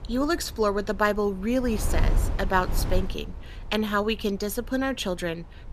you will explore what the Bible really says about spanking and how we can discipline our children